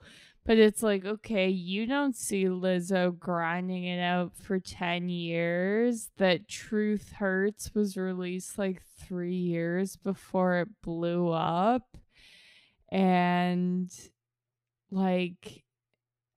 But it's like, okay, you don't see Lizzo grinding it out for 10 years. That Truth Hurts was released like three years before it blew up. And like,